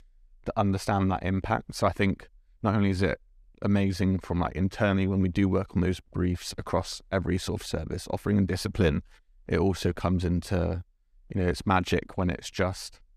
to understand that impact so i think not only is it amazing from like internally when we do work on those briefs across every sort of service offering and discipline it also comes into you know it's magic when it's just